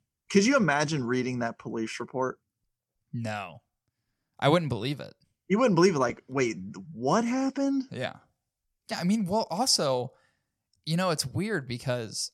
Could you imagine reading that police report? No, I wouldn't believe it. You wouldn't believe it. Like, wait, what happened? Yeah, yeah. I mean, well, also. You know it's weird because